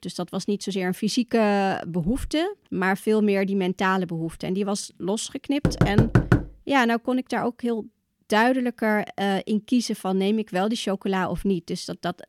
Dus dat was niet zozeer een fysieke behoefte... maar veel meer die mentale behoefte. En die was losgeknipt. En ja, nou kon ik daar ook heel duidelijker uh, in kiezen... van neem ik wel die chocola of niet. Dus dat, dat,